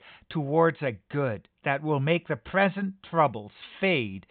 towards a good that will make the present troubles fade